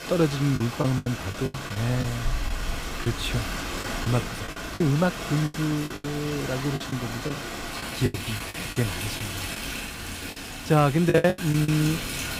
물방울만 봐도, 예, 그렇죠. 음악 분수. 그 음악 분수라고 그러시는 거 보니까 기억이 되게 많으신 것 같아요. 자, 근데, 음,